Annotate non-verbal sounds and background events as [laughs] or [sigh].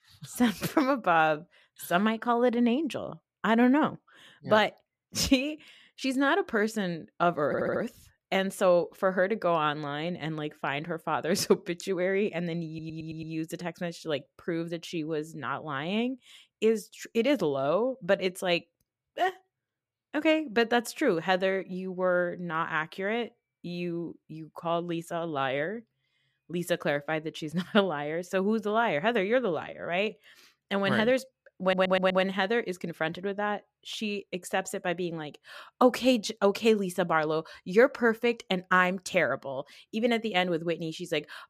[laughs] sent from above some might call it an angel i don't know yeah. but she she's not a person of earth and so for her to go online and like find her father's obituary and then use the text message to like prove that she was not lying is tr- it is low, but it's like eh, okay, but that's true. Heather, you were not accurate. You you called Lisa a liar. Lisa clarified that she's not a liar. So who's the liar? Heather, you're the liar, right? And when right. Heather's when Heather is confronted with that, she accepts it by being like, okay, okay, Lisa Barlow, you're perfect and I'm terrible. Even at the end with Whitney, she's like,